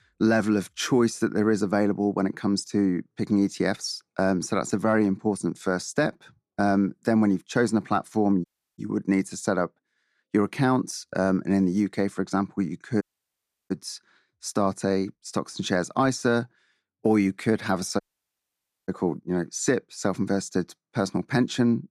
Level of choice that there is available when it comes to picking ETFs. Um, so that's a very important first step. Um, then, when you've chosen a platform, you would need to set up your accounts. Um, and in the UK, for example, you could start a stocks and shares ISA, or you could have a so-called you know SIP, self-invested personal pension.